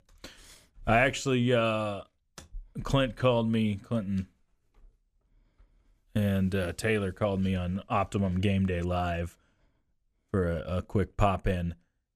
I actually, uh, Clint called me, Clinton. And uh, Taylor called me on Optimum Game Day Live for a, a quick pop in,